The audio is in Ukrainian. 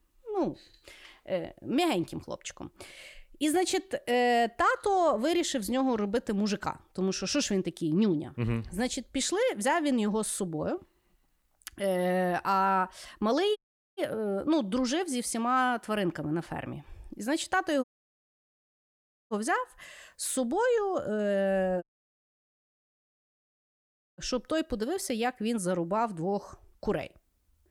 ну, м'якеньким хлопчиком. І, значить, тато вирішив з нього робити мужика. Тому що що ж він такий, нюня. Угу. Значить, пішли, взяв він його з собою, а малий ну, дружив зі всіма тваринками на фермі. І, значить, Тато його взяв з собою, щоб той подивився, як він зарубав двох курей.